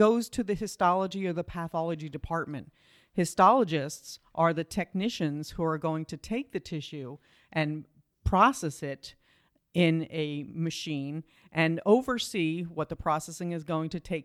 to the histology or the pathology department. Histologists are the technicians who are going to take the tissue and process it in a machine and oversee what the processing is going to